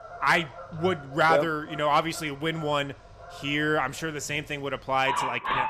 I would rather, yeah. you know, obviously win one here. I'm sure the same thing would apply to like in